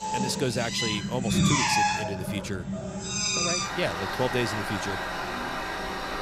And this goes actually almost two weeks in, into the future. Is that Right, yeah, like 12 days in the future.